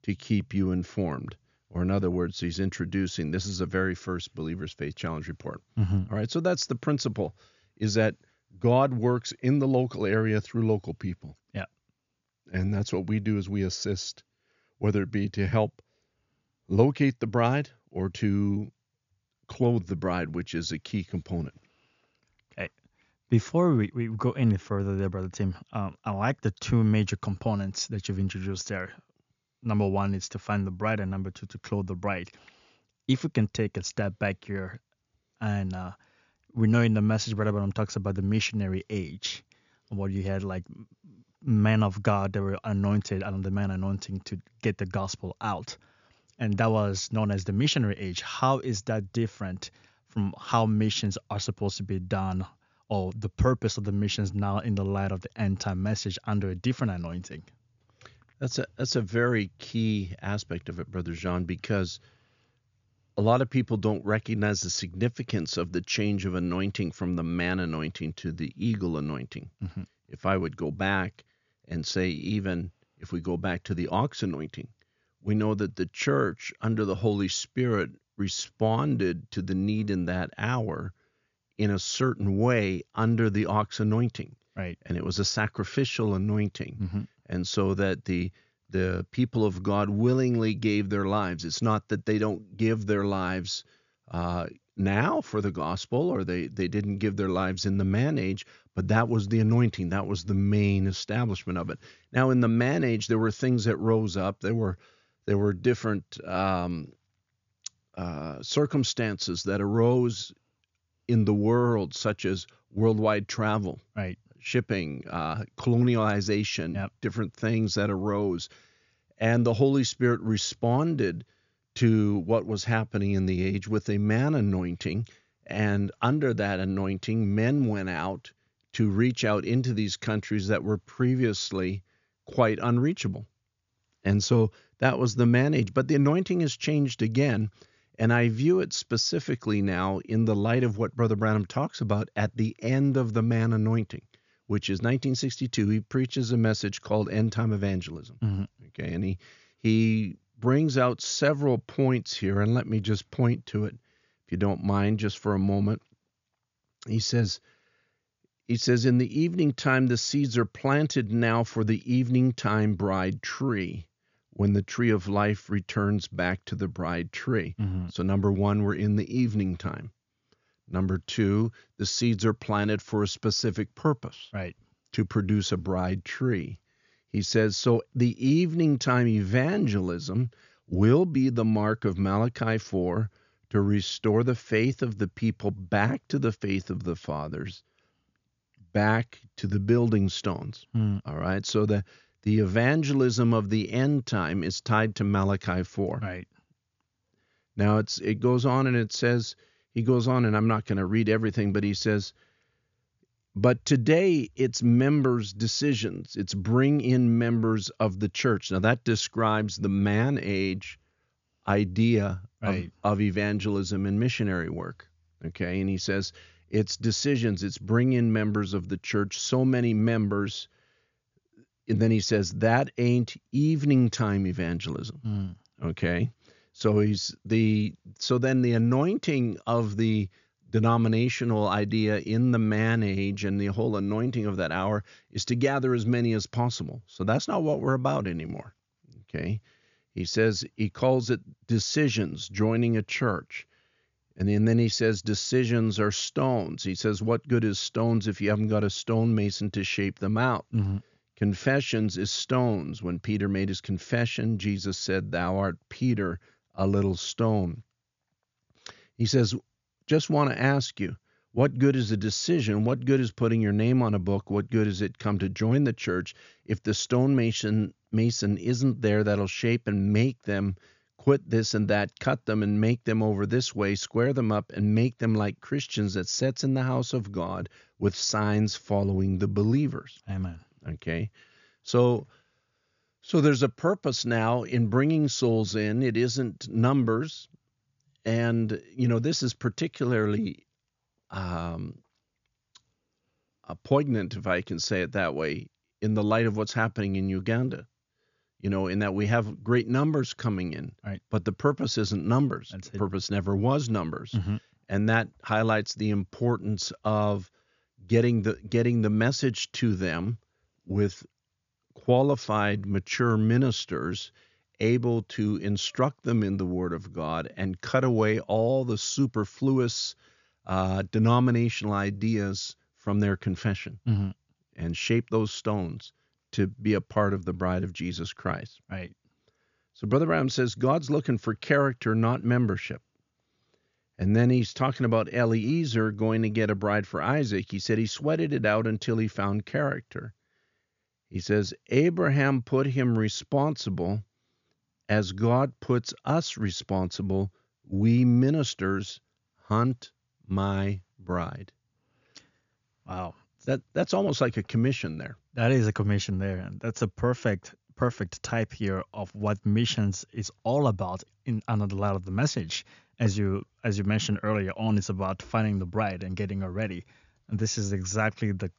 to keep you informed. or in other words, he's introducing this is a very first believers' faith challenge report. Mm-hmm. All right so that's the principle is that God works in the local area through local people. yeah. And that's what we do is we assist whether it be to help locate the bride or to clothe the bride, which is a key component before we, we go any further there brother tim um, i like the two major components that you've introduced there number one is to find the bride and number two to clothe the bride if we can take a step back here and uh, we know in the message brother barnum talks about the missionary age where you had like men of god that were anointed and the man anointing to get the gospel out and that was known as the missionary age how is that different from how missions are supposed to be done or the purpose of the missions now in the light of the end time message under a different anointing. That's a, that's a very key aspect of it, Brother John, because a lot of people don't recognize the significance of the change of anointing from the man anointing to the eagle anointing. Mm-hmm. If I would go back and say, even if we go back to the ox anointing, we know that the church under the Holy Spirit responded to the need in that hour. In a certain way, under the ox anointing, right, and it was a sacrificial anointing, mm-hmm. and so that the the people of God willingly gave their lives. It's not that they don't give their lives uh, now for the gospel, or they they didn't give their lives in the man age, but that was the anointing. That was the main establishment of it. Now, in the man age, there were things that rose up. There were there were different um, uh, circumstances that arose. In the world, such as worldwide travel, right. shipping, uh, colonialization, yep. different things that arose. And the Holy Spirit responded to what was happening in the age with a man anointing. And under that anointing, men went out to reach out into these countries that were previously quite unreachable. And so that was the man age. But the anointing has changed again. And I view it specifically now in the light of what Brother Branham talks about at the end of the man anointing, which is 1962. He preaches a message called end time evangelism. Mm-hmm. Okay. And he he brings out several points here. And let me just point to it, if you don't mind, just for a moment. He says, he says, In the evening time, the seeds are planted now for the evening time bride tree when the tree of life returns back to the bride tree. Mm-hmm. So number 1 we're in the evening time. Number 2 the seeds are planted for a specific purpose. Right. To produce a bride tree. He says so the evening time evangelism will be the mark of Malachi 4 to restore the faith of the people back to the faith of the fathers back to the building stones. Mm. All right. So the the evangelism of the end time is tied to Malachi 4. Right. Now it's it goes on and it says he goes on and I'm not going to read everything but he says but today it's members decisions. It's bring in members of the church. Now that describes the man age idea right. of, of evangelism and missionary work, okay? And he says it's decisions, it's bring in members of the church, so many members and then he says that ain't evening time evangelism mm. okay so he's the so then the anointing of the denominational idea in the man age and the whole anointing of that hour is to gather as many as possible so that's not what we're about anymore okay he says he calls it decisions joining a church and then he says decisions are stones he says what good is stones if you haven't got a stonemason to shape them out mm-hmm confessions is stones when peter made his confession jesus said thou art peter a little stone he says just want to ask you what good is a decision what good is putting your name on a book what good is it come to join the church if the stone mason isn't there that'll shape and make them quit this and that cut them and make them over this way square them up and make them like christians that sets in the house of god with signs following the believers amen okay. So, so there's a purpose now in bringing souls in. it isn't numbers. and, you know, this is particularly um, poignant, if i can say it that way, in the light of what's happening in uganda. you know, in that we have great numbers coming in. Right. but the purpose isn't numbers. the purpose never was numbers. Mm-hmm. and that highlights the importance of getting the, getting the message to them. With qualified, mature ministers able to instruct them in the Word of God and cut away all the superfluous uh, denominational ideas from their confession mm-hmm. and shape those stones to be a part of the bride of Jesus Christ. Right. So, Brother Ram says, God's looking for character, not membership. And then he's talking about Eliezer going to get a bride for Isaac. He said he sweated it out until he found character. He says Abraham put him responsible, as God puts us responsible. We ministers hunt my bride. Wow, that that's almost like a commission there. That is a commission there, and that's a perfect perfect type here of what missions is all about in another lot of the message. As you as you mentioned earlier on, it's about finding the bride and getting her ready, and this is exactly the